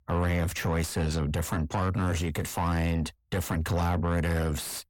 array of choices of different partners you could find, different collaboratives,